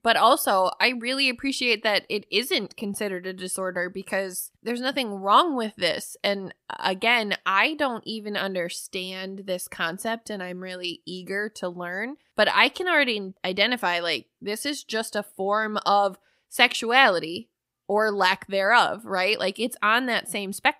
but also I really appreciate that it isn't considered a disorder because there's nothing wrong with this. And again, I don't even understand this concept and I'm really eager to learn, but I can already identify like this is just a form of sexuality. Or lack thereof, right? Like it's on that same